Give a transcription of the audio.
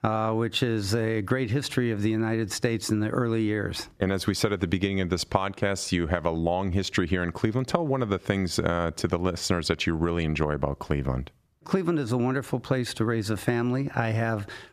which is a great history of the United States in the early years. And as we said at the beginning of this podcast, you have a long history here in Cleveland. Tell one of the things uh, to the listeners that you really enjoy about Cleveland. Cleveland is a wonderful place to raise a family. I have